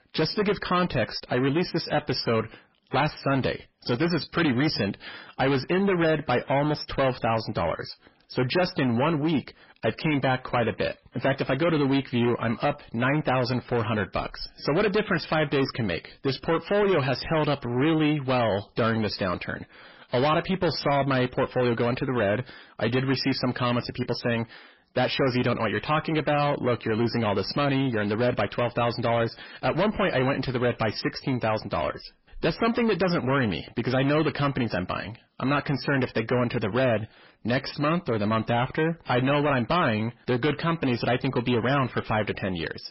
just to give context, I released this episode last Sunday. So this is pretty recent. I was in the red by almost12,000 dollars. So just in one week, I've came back quite a bit. In fact, if I go to the week view, I'm up 9,400 bucks. So what a difference 5 days can make. This portfolio has held up really well during this downturn. A lot of people saw my portfolio go into the red. I did receive some comments of people saying that shows you don't know what you're talking about. Look, you're losing all this money. You're in the red by $12,000. At one point I went into the red by $16,000. That's something that doesn't worry me because I know the companies I'm buying. I'm not concerned if they go into the red next month or the month after. I know what I'm buying. They're good companies that I think will be around for 5 to 10 years.